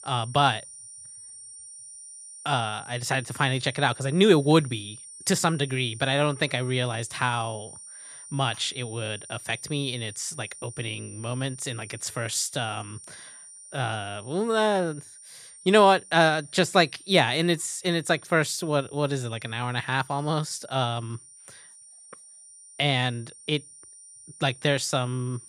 Uh, but uh, I decided to finally check it out because I knew it would be to some degree, but I don't think I realized how much it would affect me in its like opening moments in like its first um uh, you know what uh just like yeah and it's and it's like first what what is it like an hour and a half almost um and it like there's some